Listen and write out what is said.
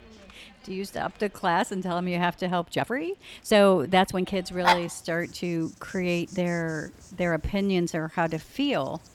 "Do you stop the class and tell them you have to help Jeffrey?" So that's when kids really start to create their their opinions or how to feel